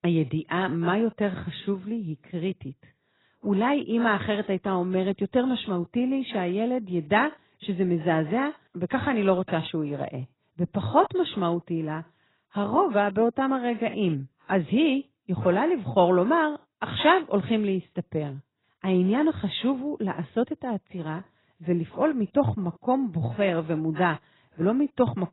הידיעה מה יותר חשוב לי היא קריטית. אולי אימא אחרת הייתה אומרת, יותר משמעותי לי שהילד ידע שזה מזעזע וככה אני לא רוצה שהוא ייראה. ופחות משמעותי לה, הרוגע באותם הרגעים. אז היא יכולה לבחור לומר, עכשיו הולכים להסתפר. העניין החשוב הוא לעשות את העצירה ולפעול מתוך מקום בוחר ומודע, ולא מתוך